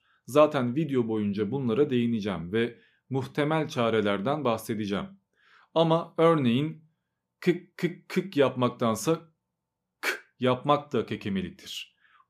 Zaten video boyunca bunlara değineceğim ve muhtemel çarelerden bahsedeceğim. Ama örneğin kık kık kık yapmaktansa k yapmak da kekemeliktir.